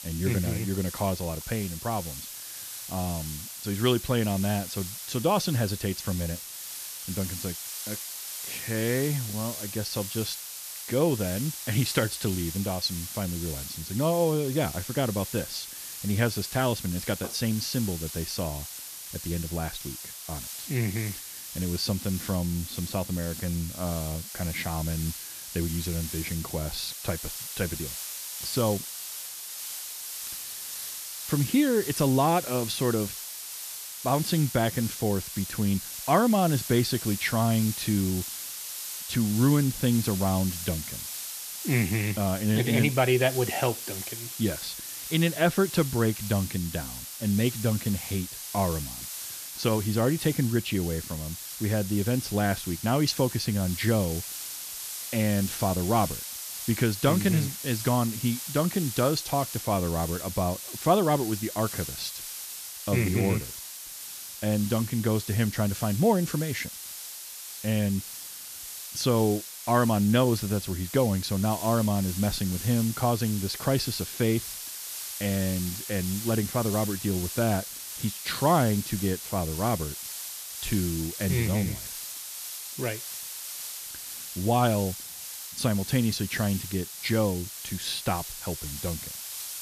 and you're mm-hmm. gonna you're gonna cause a lot of pain and problems um, so he's really playing on that so so dawson hesitates for a minute and duncan's like okay well i guess i'll just go then and he starts to leave and Dawson finally relents and he's like oh yeah I forgot about this and he has this talisman and it's got that same symbol that they saw at the end of last week on it mm-hmm. and it was something from some South American uh, kind of shaman they would use it on vision quests type of, type of deal so from here it's a lot of sort of bouncing back and forth between Aramon is basically trying to to ruin things around Duncan, mm-hmm. uh, in and in anybody in, that would help Duncan. Yes, in an effort to break Duncan down and make Duncan hate Araman, so he's already taken Richie away from him. We had the events last week. Now he's focusing on Joe, and Father Robert, because Duncan mm-hmm. has has gone. He Duncan does talk to Father Robert about Father Robert was the archivist of mm-hmm. the order, and Duncan goes to him trying to find more information, and and so araman knows that that's where he's going so now araman is messing with him causing this crisis of faith and, and letting father robert deal with that he's trying to get father robert to end mm-hmm. his own life right while simultaneously trying to get joe to stop helping duncan